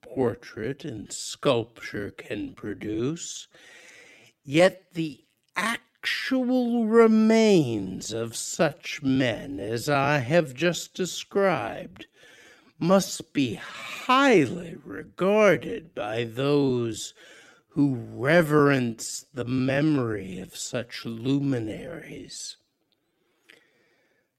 portrait and sculpture can produce, yet the actual remains of such men as I have just described must be highly regarded by those who reverence the memory of such luminaries.